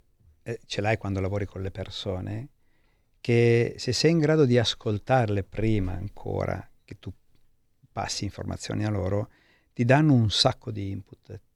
eh, ce l'hai quando lavori con le persone, che se sei in grado di ascoltarle prima ancora che tu passi informazioni a loro, ti danno un sacco di input,